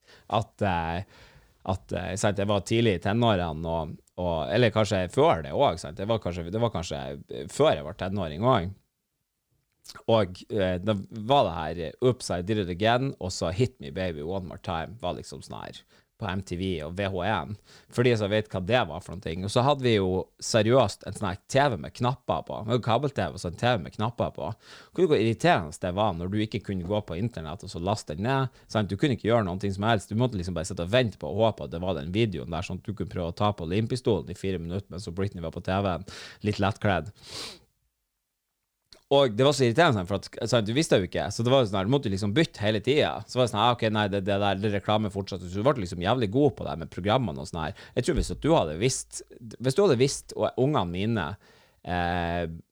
at Det var tidlig i tenårene, eller kanskje før det òg. Det var kanskje før jeg ble tenåring òg. Og eh, da var det her upside down again, og så hit me baby one more time. var liksom sånn her, på MTV og VH1, fordi jeg så veit hva det var for noe. Og så hadde vi jo seriøst en sånn TV med knapper på. Kabel-TV og sånn, TV med knapper på. Hvordan Hvor irriterende det var når du ikke kunne gå på internett og så laste den ned, sant. Du kunne ikke gjøre noe som helst, du måtte liksom bare sitte og vente på å håpe at det var den videoen der, sånn at du kunne prøve å ta på lamepistolen i fire minutter mens Britney var på TV, litt lettkledd. Og det var så irriterende for at, at du visste det jo ikke, så det var jo sånn at, du måtte liksom bytte hele tida. Sånn ah, okay, det, det det du ble liksom jævlig god på det med programmene og sånn her. Jeg tror Hvis at du hadde visst, hvis du hadde visst og ungene mine,